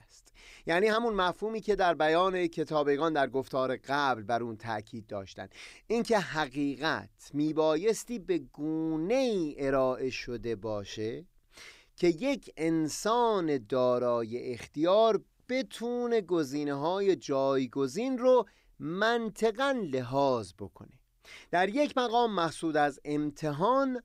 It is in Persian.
یعنی همون مفهومی که در بیان کتابگان در گفتار قبل بر اون تأکید داشتن اینکه حقیقت میبایستی به گونه ای ارائه شده باشه که یک انسان دارای اختیار بتونه گزینه‌های جایگزین رو منطقا لحاظ بکنه در یک مقام محسود از امتحان